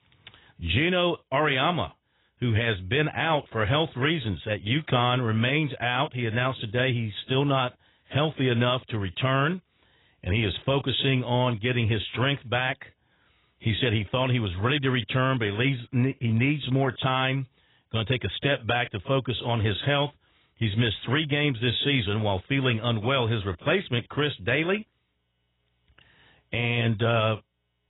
Gino Ariama, who has been out for health reasons at UConn, remains out. He announced today he's still not healthy enough to return, and he is focusing on getting his strength back. He said he thought he was ready to return, but he needs more time. Going to take a step back to focus on his health. He's missed three games this season while feeling unwell. His replacement, Chris Daly, and uh,